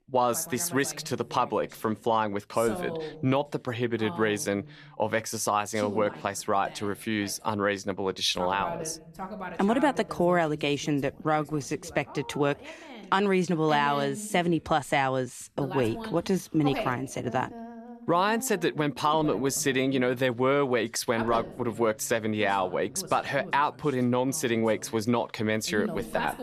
was this risk to the public from flying with COVID, not the prohibited reason of exercising a workplace right to refuse unreasonable additional hours. And what about the core allegation that Rugg was expected to work unreasonable hours, 70 plus hours a week? What does Monique Ryan say to that? Ryan said that when parliament was sitting, you know, there were weeks when rug would have worked 70-hour weeks, but her output in non-sitting weeks was not commensurate with that.